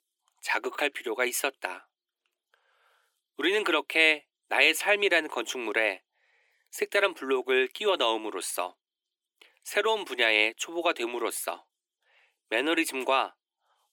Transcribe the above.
자극할 필요가 있었다. 우리는 그렇게 나의 삶이라는 건축물에 색다른 블록을 끼워 넣음으로써 새로운 분야의 초보가 됨으로써 매너리즘과